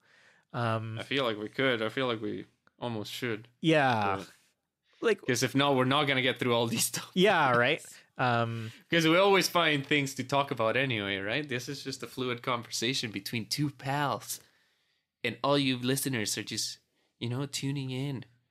Um, I feel like we could. I feel like we almost should. Yeah. Like because if not, we're not gonna get through all these stuff. Yeah. Right. um because we always find things to talk about anyway right this is just a fluid conversation between two pals and all you listeners are just you know tuning in